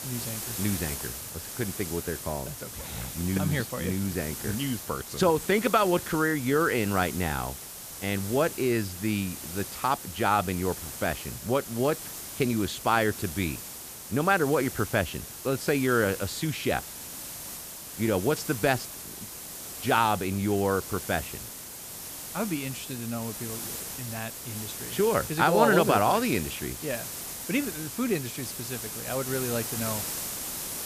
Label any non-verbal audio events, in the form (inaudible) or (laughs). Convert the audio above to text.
news anchor news anchor i couldn't think of what they're called that's okay news, (laughs) i'm here for you news anchor news person so think about what career you're in right now and what is the the top job in your profession what what can you aspire to be no matter what your profession let's say you're a, a sous chef you know what's the best job in your profession i would be interested to know what people in that industry sure i want to know about place. all the industries yeah but even the food industry specifically, I would really like to know